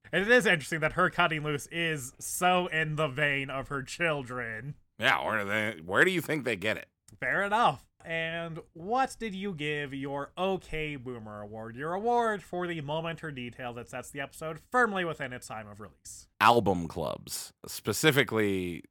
And it is interesting that her cutting loose is so in the vein of her children. Yeah. Or they, where do you think they get it? Fair enough. And what did you give your OK Boomer Award? Your award for the moment or detail that sets the episode firmly within its time of release. Album clubs, specifically